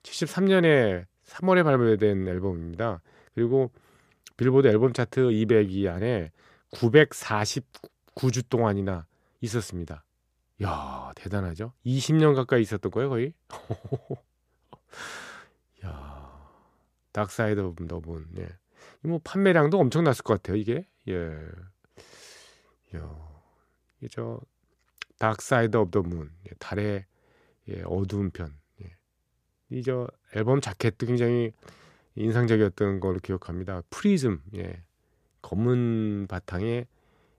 73년에 3월에 발매된 앨범입니다. 그리고 빌보드 앨범 차트 200위 안에 949주 동안이나 있었습니다. 야 대단하죠? 20년 가까이 있었던 거예요 거의? 야 닥사이드 더 분. 이뭐 판매량도 엄청났을 것 같아요 이게 예이저 닥사이드 업더문 달의 예, 어두운 편예이저 앨범 자켓도 굉장히 인상적이었던 걸로 기억합니다 프리즘 예 검은 바탕에